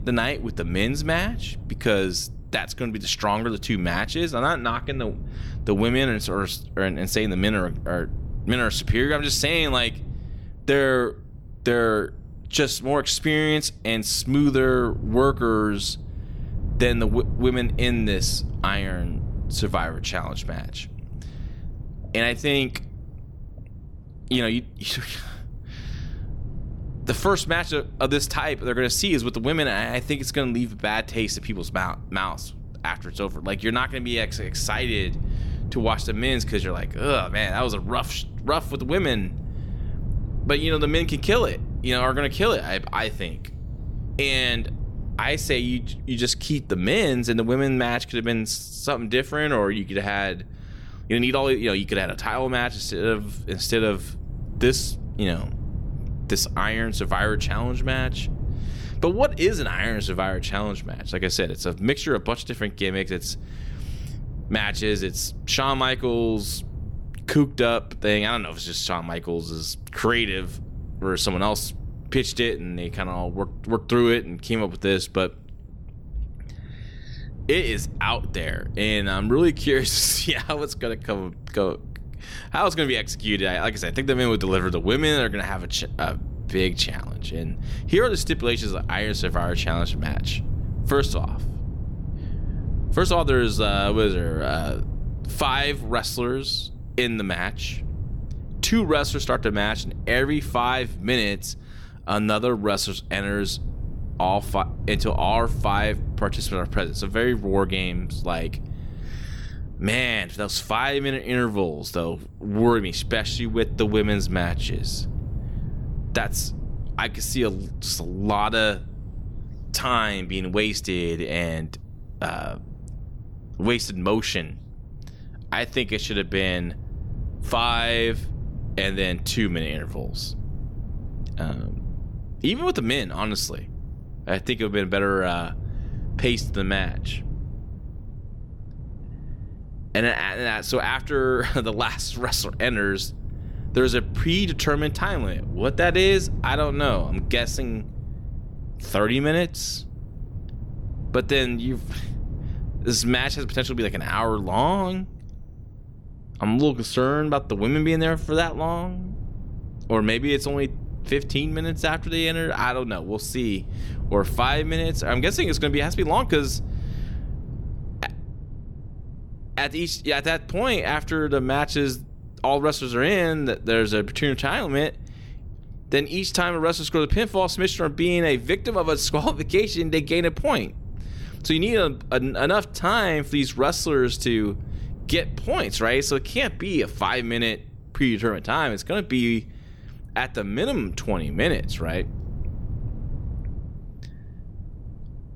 the night with the men's match because that's going to be the stronger the two matches i'm not knocking the the women and, or, or, and saying the men are, are men are superior i'm just saying like they're they're just more experienced and smoother workers than the w- women in this iron survivor challenge match and i think you know you, you the first match of, of this type they're going to see is with the women. And I think it's going to leave a bad taste in people's mouth mouths after it's over. Like you're not going to be ex- excited to watch the men's cause you're like, Oh man, that was a rough, rough with the women. But you know, the men can kill it, you know, are going to kill it. I, I think. And I say you, you just keep the men's and the women match could have been something different or you could have had, you know, need all, you know, you could add a title match instead of, instead of this, you know, this iron survivor challenge match but what is an iron survivor challenge match like i said it's a mixture of a bunch of different gimmicks it's matches it's shawn michaels cooped up thing i don't know if it's just shawn michaels is creative or someone else pitched it and they kind of all worked, worked through it and came up with this but it is out there and i'm really curious to see how it's gonna come go how it's going to be executed? I, like I said, I think the men will deliver. The women are going to have a, ch- a big challenge. And here are the stipulations of the Iron Survivor Challenge match. First off, first of all, there's uh, what is there uh five wrestlers in the match. Two wrestlers start the match, and every five minutes, another wrestler enters all five until all our five participants are present. So very war games like. Man, those five-minute intervals, though, worry me, especially with the women's matches. That's, I could see a, just a lot of time being wasted and uh wasted motion. I think it should have been five and then two-minute intervals. Um Even with the men, honestly. I think it would have been a better uh, pace to the match. And so after the last wrestler enters, there's a predetermined time limit. What that is, I don't know. I'm guessing thirty minutes. But then you, this match has potential to be like an hour long. I'm a little concerned about the women being there for that long, or maybe it's only fifteen minutes after they enter. I don't know. We'll see. Or five minutes. I'm guessing it's going to be it has to be long because. At, each, yeah, at that point, after the matches all wrestlers are in, there's a between entitlement. Then, each time a wrestler scores a pinfall, submission, or being a victim of a disqualification, they gain a point. So, you need a, a, enough time for these wrestlers to get points, right? So, it can't be a five minute predetermined time. It's going to be at the minimum 20 minutes, right?